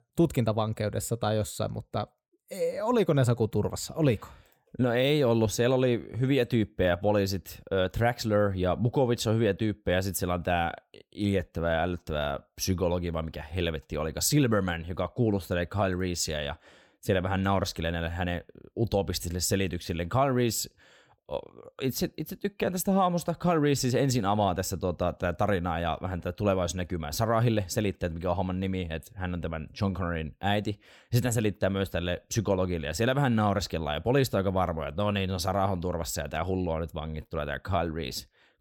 tutkintavankeudessa tai jossain, mutta oliko ne turvassa? oliko? No ei ollut. Siellä oli hyviä tyyppejä, poliisit. Traxler ja Bukovic on hyviä tyyppejä. Sitten siellä on tämä iljettävä ja älyttävä psykologi, vai mikä helvetti oli, Silverman, joka kuulustelee Kyle Reese'a, ja siellä vähän nauraskelee hänen utopistisille selityksille. Kyle Reese, itse, itse tykkään tästä haamusta, Kyle Reese siis ensin avaa tässä tota, tää tarinaa ja vähän tätä näkymään Sarahille, selittää, että mikä on homman nimi, että hän on tämän John Connorin äiti, Sitten selittää myös tälle psykologille, ja siellä vähän naureskellaan ja poliisi on aika varmoja, että no niin, no Sarah on turvassa ja tämä hullu on nyt vangittu, ja tää Kyle Reese